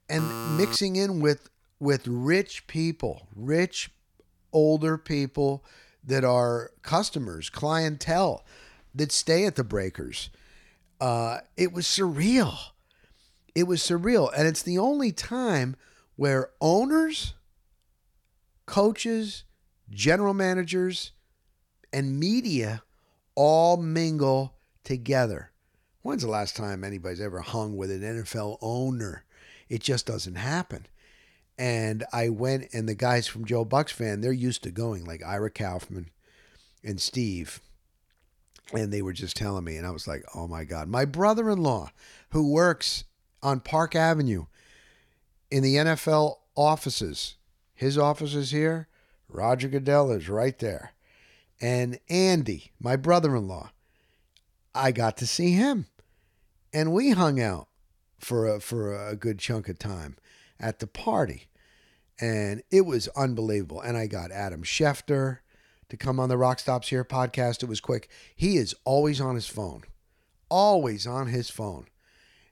and mixing in with with rich people, rich. people. Older people that are customers, clientele that stay at the Breakers. Uh, it was surreal. It was surreal. And it's the only time where owners, coaches, general managers, and media all mingle together. When's the last time anybody's ever hung with an NFL owner? It just doesn't happen. And I went, and the guys from Joe Bucks Fan, they're used to going, like Ira Kaufman and Steve. And they were just telling me, and I was like, oh my God. My brother in law, who works on Park Avenue in the NFL offices, his office is here. Roger Goodell is right there. And Andy, my brother in law, I got to see him. And we hung out for a, for a good chunk of time at the party and it was unbelievable and i got adam schefter to come on the rock stops here podcast it was quick he is always on his phone always on his phone